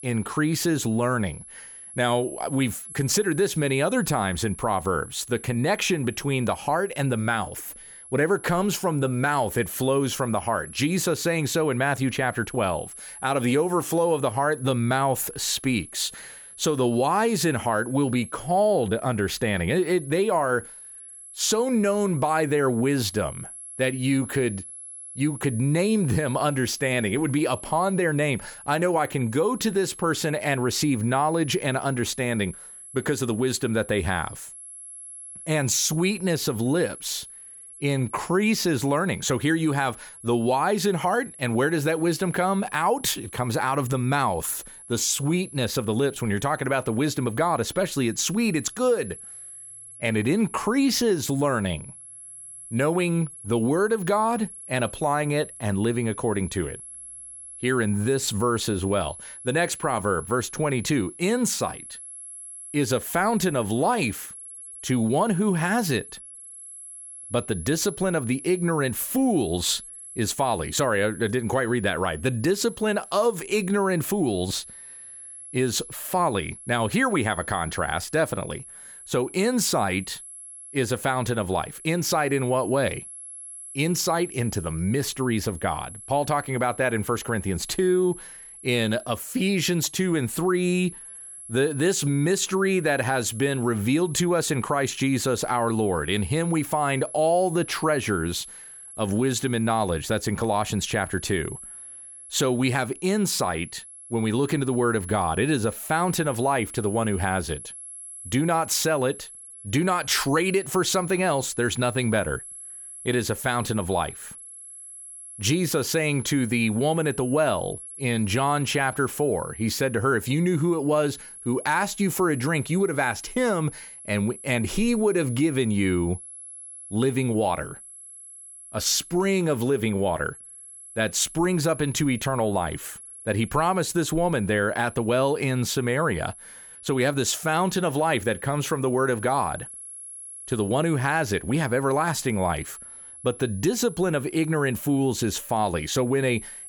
increases learning. Now, we've considered this many other times in Proverbs the connection between the heart and the mouth. Whatever comes from the mouth, it flows from the heart. Jesus saying so in Matthew chapter 12. Out of the overflow of the heart, the mouth speaks. So the wise in heart will be called to understanding. It, it, they are so known by their wisdom that you could. You could name them understanding. It would be upon their name. I know I can go to this person and receive knowledge and understanding because of the wisdom that they have. And sweetness of lips increases learning. So here you have the wise in heart. And where does that wisdom come out? It comes out of the mouth, the sweetness of the lips. When you're talking about the wisdom of God, especially, it's sweet, it's good, and it increases learning knowing the word of god and applying it and living according to it. Here in this verse as well. The next proverb verse 22, insight is a fountain of life to one who has it. But the discipline of the ignorant fools is folly. Sorry, I didn't quite read that right. The discipline of ignorant fools is folly. Now here we have a contrast definitely. So insight is a fountain of life insight in what way insight into the mysteries of god paul talking about that in 1 corinthians 2 in ephesians 2 and 3 the this mystery that has been revealed to us in christ jesus our lord in him we find all the treasures of wisdom and knowledge that's in colossians chapter 2 so we have insight when we look into the word of god it is a fountain of life to the one who has it do not sell it do not trade it for something else. There's nothing better. It is a fountain of life. Jesus saying to the woman at the well in John chapter 4, he said to her, If you knew who it was who asked you for a drink, you would have asked him, and, and he would have given you living water a spring of living water that springs up into eternal life that he promised this woman there at the well in Samaria. So, we have this fountain of life that comes from the word of God. To the one who has it, we have everlasting life. But the discipline of ignorant fools is folly. So, when a,